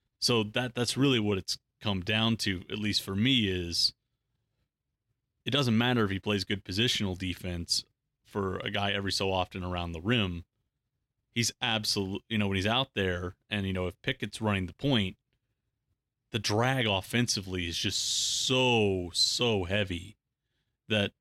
So, that that's really what it's come down to, at least for me, is it doesn't matter if he plays good positional defense for a guy every so often around the rim. He's absolutely, you know, when he's out there and, you know, if Pickett's running the point, the drag offensively is just so, so heavy that